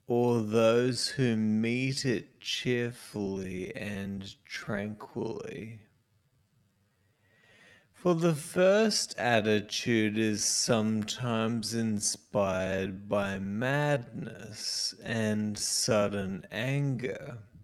or those who meet it cheerfully and tranquilly. For the first attitude is sometimes inspired by madness and sudden anger.